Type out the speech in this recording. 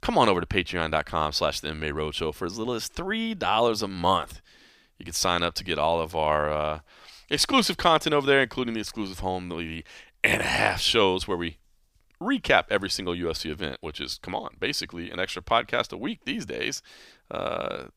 come on over to patreon.com slash the roadshow for as little as three dollars a month you can sign up to get all of our uh, Exclusive content over there, including the exclusive home the and a half shows where we recap every single USC event. Which is come on, basically an extra podcast a week these days.